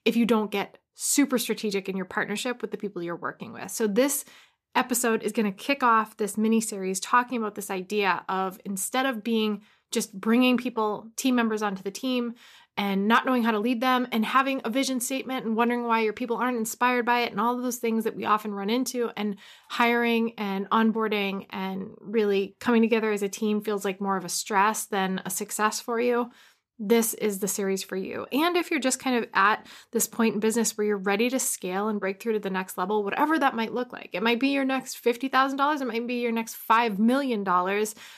if you don't get super strategic in your partnership with the people you're working with so this episode is going to kick off this mini series talking about this idea of instead of being just bringing people team members onto the team and not knowing how to lead them and having a vision statement and wondering why your people aren't inspired by it and all of those things that we often run into and hiring and onboarding and really coming together as a team feels like more of a stress than a success for you. This is the series for you. And if you're just kind of at this point in business where you're ready to scale and break through to the next level, whatever that might look like, it might be your next $50,000, it might be your next $5 million,